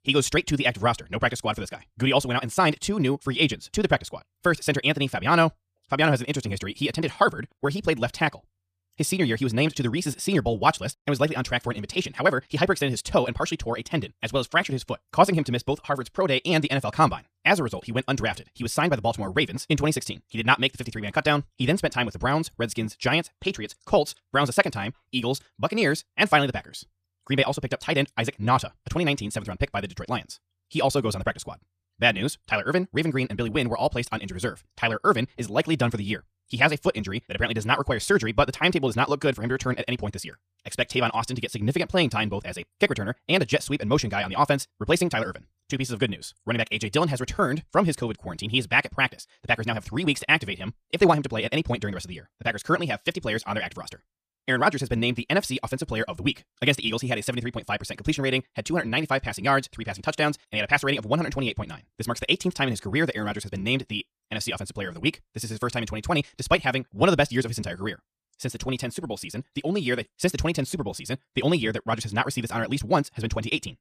He goes straight to the active roster. No practice squad for this guy. Goody also went out and signed two new free agents to the practice squad. First, center Anthony Fabiano. Fabiano has an interesting history. He attended Harvard. Where he played left tackle. His senior year, he was named to the Reese's Senior Bowl watch list and was likely on track for an invitation. However, he hyperextended his toe and partially tore a tendon, as well as fractured his foot, causing him to miss both Harvard's Pro Day and the NFL Combine. As a result, he went undrafted. He was signed by the Baltimore Ravens in 2016. He did not make the 53 man cutdown. He then spent time with the Browns, Redskins, Giants, Patriots, Colts. Browns a second time, Eagles, Buccaneers, and finally the Packers. Green Bay also picked up tight end Isaac Nauta, a 2019 seventh round pick by the Detroit Lions. He also goes on the practice squad. Bad news Tyler Irvin, Raven Green, and Billy Wynn were all placed on injured reserve. Tyler Irvin is likely done for the year. He has a foot injury that apparently does not require surgery, but the timetable does not look good for him to return at any point this year. Expect Tavon Austin to get significant playing time both as a kick returner and a jet sweep and motion guy on the offense, replacing Tyler Irvin. Two pieces of good news. Running back A.J. Dillon has returned from his COVID quarantine. He is back at practice. The Packers now have three weeks to activate him if they want him to play at any point during the rest of the year. The Packers currently have 50 players on their active roster. Aaron Rodgers has been named the NFC Offensive Player of the Week. Against the Eagles, he had a 73.5% completion rating, had 295 passing yards, three passing touchdowns, and he had a passer rating of 128.9. This marks the 18th time in his career that Aaron Rodgers has been named the NFC Offensive Player of the Week. This is his first time in 2020, despite having one of the best years of his entire career. Since the 2010 Super Bowl season, the only year that since the 2010 Super Bowl season, the only year that Rodgers has not received this honor at least once has been 2018.